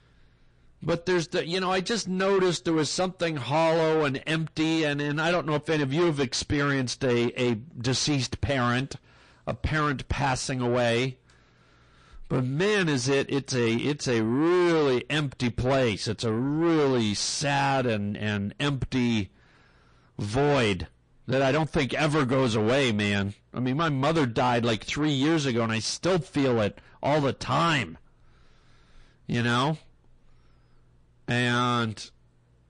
but there's the you know, I just noticed there was something hollow and empty, and, and I don't know if any of you have experienced a, a deceased parent, a parent passing away. But man, is it? It's a it's a really empty place. It's a really sad and, and empty void that I don't think ever goes away. Man, I mean, my mother died like three years ago, and I still feel it all the time. You know, and